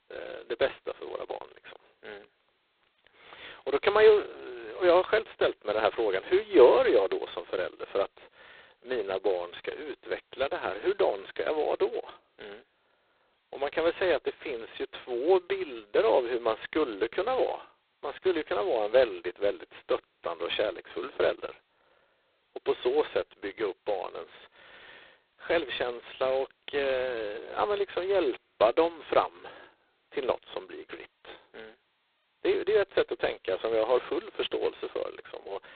det bästa för våra barn. Liksom. Mm. Och då kan man ju, och Jag har själv ställt mig den här frågan, hur gör jag då som förälder? För att mina barn ska utveckla det här, hurdan ska jag vara då? Mm. Och man kan väl säga att det finns ju två bilder av hur man skulle kunna vara. Man skulle ju kunna vara en väldigt, väldigt stöttande och kärleksfull förälder. Och på så sätt bygga upp barnens självkänsla och eh, ja, men liksom hjälpa dem fram till något som blir grit. Mm. Det är, det är ett sätt att tänka som jag har full förståelse för. Liksom. Och